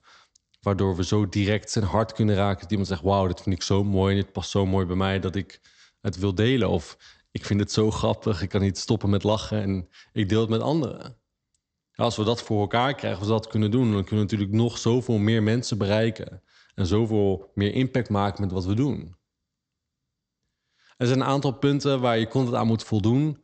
waardoor we zo direct zijn hart kunnen raken dat iemand zegt: wow, dit vind ik zo mooi en dit past zo mooi bij mij dat ik het wil delen, of ik vind het zo grappig... ik kan niet stoppen met lachen en ik deel het met anderen. Als we dat voor elkaar krijgen, als we dat kunnen doen... dan kunnen we natuurlijk nog zoveel meer mensen bereiken... en zoveel meer impact maken met wat we doen. Er zijn een aantal punten waar je content aan moet voldoen...